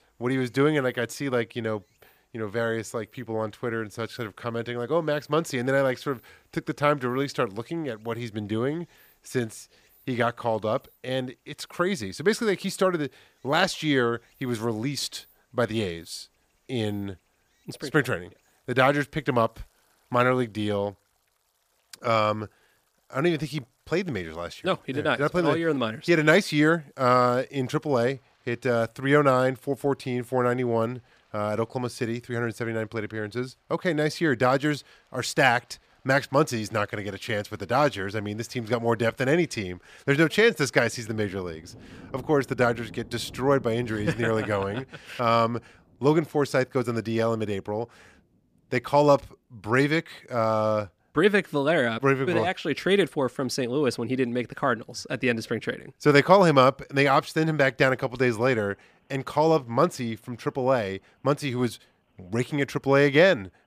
what he was doing, and like I'd see like you know, you know various like people on Twitter and such sort of commenting like, "Oh, Max Muncie," and then I like sort of took the time to really start looking at what he's been doing since he got called up, and it's crazy. So basically, like he started the, last year, he was released by the A's in, in spring. spring training. Yeah. The Dodgers picked him up, minor league deal. Um. I don't even think he played the majors last year. No, he uh, did not. Did I play my, all year in the minors? He had a nice year uh, in AAA. Hit uh, 309, 414, 491 uh, at Oklahoma City, 379 plate appearances. Okay, nice year. Dodgers are stacked. Max Muncie's not going to get a chance with the Dodgers. I mean, this team's got more depth than any team. There's no chance this guy sees the major leagues. Of course, the Dodgers get destroyed by injuries, nearly in going. Um, Logan Forsythe goes on the DL in mid April. They call up Bravik. Uh, Brivik Valera, Breivik who Breivik. they actually traded for from St. Louis when he didn't make the Cardinals at the end of spring trading. So they call him up and they opt send him back down a couple days later and call up Muncie from AAA. Muncy, who was raking a AAA again,